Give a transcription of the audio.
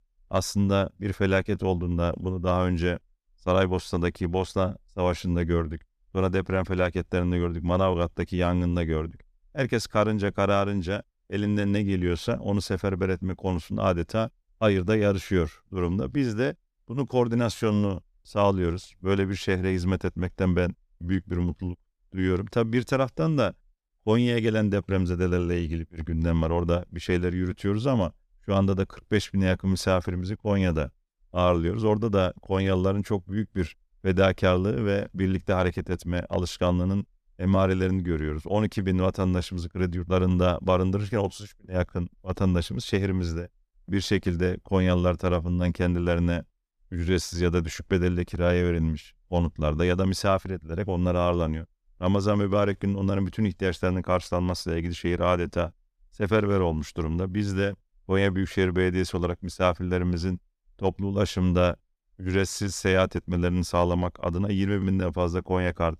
aslında bir felaket olduğunda bunu daha önce Saraybosna'daki Bosna Savaşı'nda gördük. Sonra deprem felaketlerinde gördük, Manavgat'taki yangında gördük. Herkes karınca kararınca elinden ne geliyorsa onu seferber etme konusunda adeta ayırda yarışıyor durumda. Biz de bunun koordinasyonunu sağlıyoruz. Böyle bir şehre hizmet etmekten ben büyük bir mutluluk duyuyorum. Tabi bir taraftan da Konya'ya gelen depremzedelerle ilgili bir gündem var. Orada bir şeyler yürütüyoruz ama şu anda da 45 bine yakın misafirimizi Konya'da ağırlıyoruz. Orada da Konyalıların çok büyük bir fedakarlığı ve birlikte hareket etme alışkanlığının emarelerini görüyoruz. 12 bin vatandaşımızı kredi yurtlarında barındırırken 33 bin yakın vatandaşımız şehrimizde bir şekilde Konyalılar tarafından kendilerine ücretsiz ya da düşük bedelle kiraya verilmiş konutlarda ya da misafir edilerek onlara ağırlanıyor. Ramazan mübarek günün onların bütün ihtiyaçlarının karşılanmasıyla ilgili şehir adeta seferber olmuş durumda. Biz de Konya Büyükşehir Belediyesi olarak misafirlerimizin toplu ulaşımda ücretsiz seyahat etmelerini sağlamak adına 20 binden fazla Konya